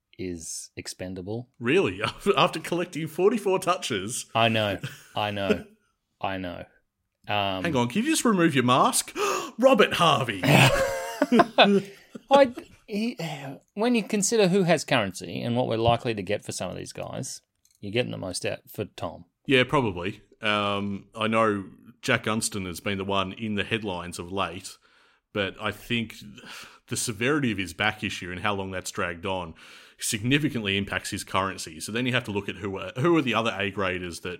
is expendable. Really, after collecting forty four touches, I know, I know, I know. Um, Hang on, can you just remove your mask, Robert Harvey? I. When you consider who has currency and what we're likely to get for some of these guys, you're getting the most out for Tom. Yeah, probably. Um, I know Jack Gunston has been the one in the headlines of late, but I think the severity of his back issue and how long that's dragged on significantly impacts his currency. So then you have to look at who are, who are the other A graders